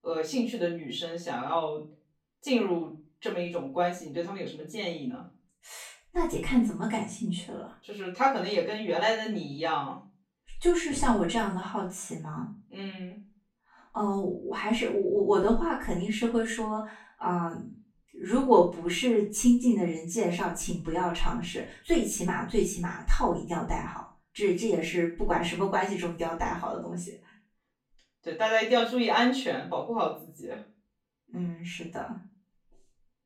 呃兴趣的女生，想要进入这么一种关系，你对他们有什么建议呢？那得看怎么感兴趣了，就是他可能也跟原来的你一样，就是像我这样的好奇吗？嗯，哦、呃，我还是我我我的话肯定是会说啊、呃，如果不是亲近的人介绍，请不要尝试。最起码最起码套一定要带好，这这也是不管什么关系中一定要带好的东西。对，大家一定要注意安全，保护好自己。嗯，是的